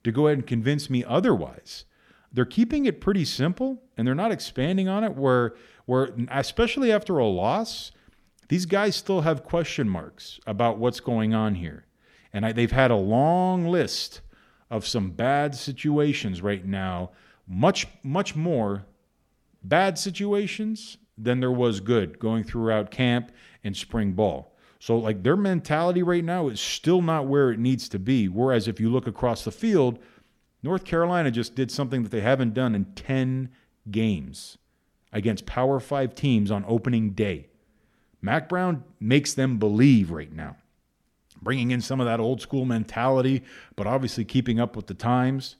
to go ahead and convince me otherwise. They're keeping it pretty simple and they're not expanding on it. Where, where, especially after a loss, these guys still have question marks about what's going on here. And I, they've had a long list of some bad situations right now, much, much more bad situations than there was good going throughout camp and spring ball. So, like, their mentality right now is still not where it needs to be. Whereas, if you look across the field, North Carolina just did something that they haven't done in 10 games against power five teams on opening day. Mac Brown makes them believe right now, bringing in some of that old school mentality, but obviously keeping up with the times.